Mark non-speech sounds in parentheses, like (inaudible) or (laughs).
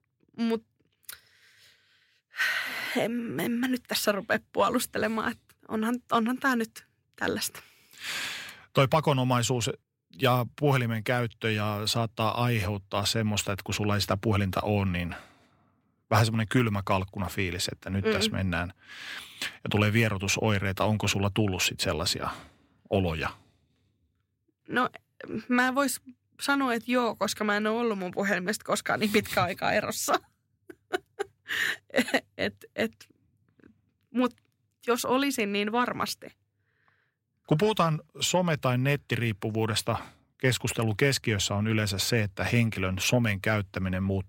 mut en, en mä nyt tässä rupea puolustelemaan, että onhan, onhan tämä nyt tällaista. Toi pakonomaisuus ja puhelimen käyttö ja saattaa aiheuttaa semmoista, että kun sulla ei sitä puhelinta ole, niin vähän semmoinen kylmä kalkkuna fiilis, että nyt mm. tässä mennään ja tulee vierotusoireita. Onko sulla tullut sitten sellaisia oloja? No mä vois sanoa, että joo, koska mä en ole ollut mun puhelimesta koskaan niin pitkä aika erossa. (laughs) Mutta jos olisin, niin varmasti. Kun puhutaan some- tai nettiriippuvuudesta, keskustelu keskiössä on yleensä se, että henkilön somen käyttäminen